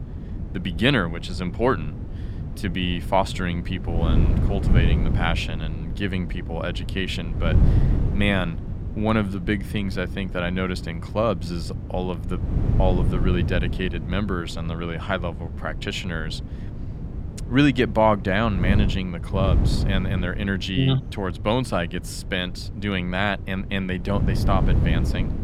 the beginner, which is important to be fostering people and cultivating the passion and giving people education but man one of the big things i think that i noticed in clubs is all of the all of the really dedicated members and the really high level practitioners really get bogged down managing the clubs and and their energy yeah. towards boneside gets spent doing that and and they don't they stop advancing